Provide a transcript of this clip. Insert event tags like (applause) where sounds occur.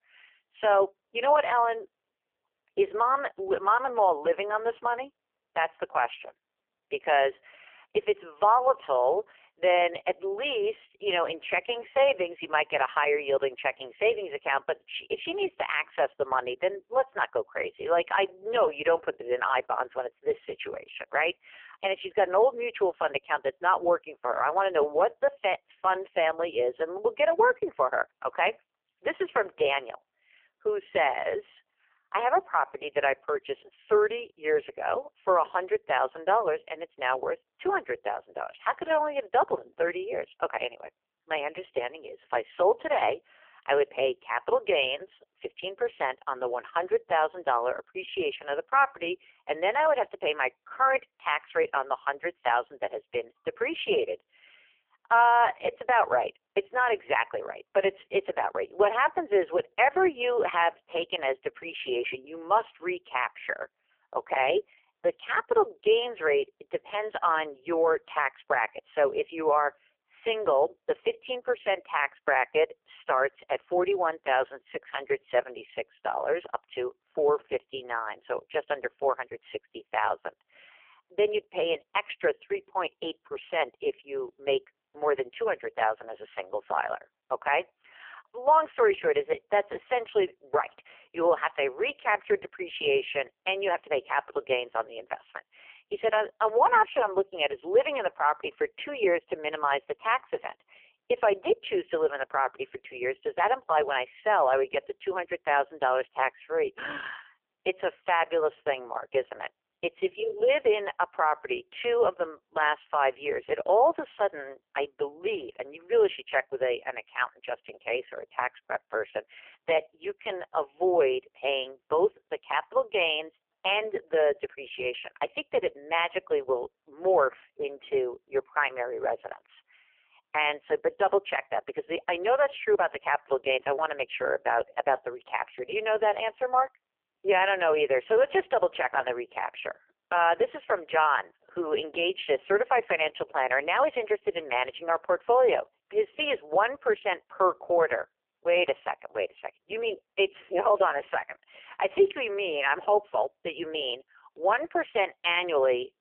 So, you know what Ellen is mom mom-in-law living on this money? That's the question because if it's volatile then at least you know in checking savings you might get a higher yielding checking savings account but she, if she needs to access the money then let's not go crazy like i know you don't put it in i bonds when it's this situation right and if she's got an old mutual fund account that's not working for her i want to know what the fa- fund family is and we'll get it working for her okay this is from daniel who says I have a property that I purchased 30 years ago for $100,000 and it's now worth $200,000. How could it only have doubled in 30 years? Okay, anyway, my understanding is if I sold today, I would pay capital gains 15% on the $100,000 appreciation of the property, and then I would have to pay my current tax rate on the $100,000 that has been depreciated. Uh, it's about right it's not exactly right but it's it's about right what happens is whatever you have taken as depreciation you must recapture okay the capital gains rate depends on your tax bracket so if you are single the 15% tax bracket starts at $41676 up to $459 so just under 460000 then you'd pay an extra 3.8% if you make more than 200000 as a single filer okay long story short is that that's essentially right you will have to recapture depreciation and you have to pay capital gains on the investment he said on one option i'm looking at is living in the property for two years to minimize the tax event if i did choose to live in the property for two years does that imply when i sell i would get the $200000 tax free (gasps) it's a fabulous thing mark isn't it it's if you live in a property two of the last five years it all of a sudden i believe and you really should check with a, an accountant just in case or a tax prep person that you can avoid paying both the capital gains and the depreciation i think that it magically will morph into your primary residence and so but double check that because the, i know that's true about the capital gains i want to make sure about about the recapture do you know that answer mark yeah, I don't know either. So let's just double check on the recapture. Uh, this is from John, who engaged a certified financial planner and now he's interested in managing our portfolio. His fee is 1% per quarter. Wait a second. Wait a second. You mean it's, hold on a second. I think you mean, I'm hopeful that you mean 1% annually